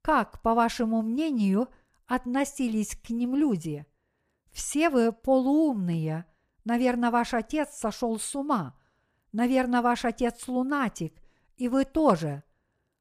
Как, по вашему мнению, относились к ним люди? Все вы полуумные, Наверное, ваш отец сошел с ума, наверное, ваш отец лунатик, и вы тоже.